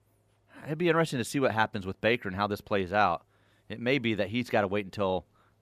it'd be interesting to see what happens with Baker and how this plays out. It may be that he's got to wait until